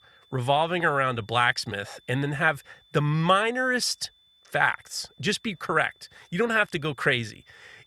revolving around a blacksmith and then have the minorest facts just be correct. You don't have to go crazy.